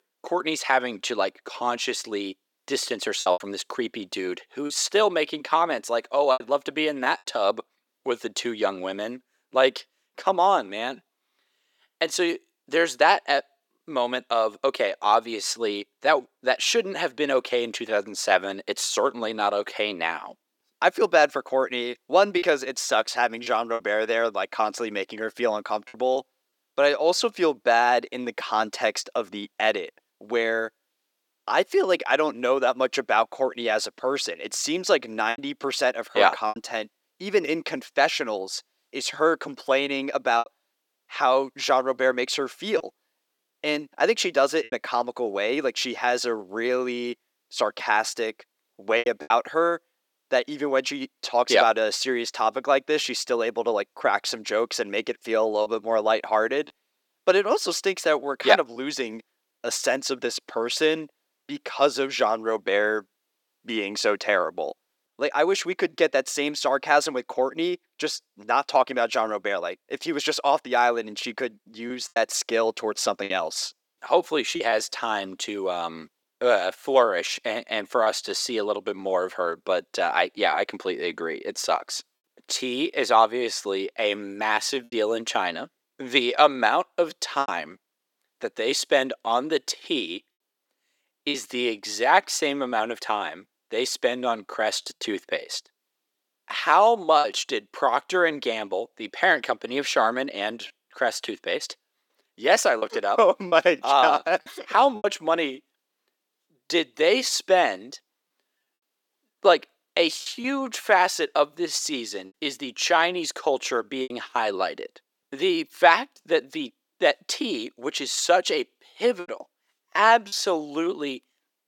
Courtney's having to like consciously. Distance herself from this creepy dude who's still making comments like, "Oh, I'd love to be in that tub with the two young women." Like, come on, man! And so there's that ep- moment of, okay, obviously that w- that shouldn't have been okay in 2007. It's certainly not okay now. I feel bad for Courtney one because it sucks having Jean Robert there, like constantly making her feel uncomfortable. But I also feel bad in the context of the edit where. I feel like I don't know that much about Courtney as a person. It seems like 90% of her yeah. content, even in confessionals, is her complaining about how Jean-Robert makes her feel. And I think she does it in a comical way. Like she has a really sarcastic way about her that even when she talks yeah. about a serious topic like this, she's still able to like crack some jokes and make it feel a little bit more lighthearted. But it also stinks that we're kind yeah. of losing a sense of this person because of jean robert being so terrible like i wish we could get that same sarcasm with courtney just not talking about jean robert like if he was just off the island and she could use that skill towards something else hopefully she has time to um, uh, flourish and, and for us to see a little bit more of her but uh, i yeah i completely agree it sucks tea is obviously a massive deal in china the amount of time that they spend on the tea is the exact same amount of time they spend on Crest toothpaste. How much did Procter and Gamble, the parent company of Charmin and Crest toothpaste? Yes, I looked it up. Oh my uh, god. How much money did they spend? Like a huge facet of this season is the Chinese culture being highlighted. The fact that the that tea, which is such a pivotal Absolutely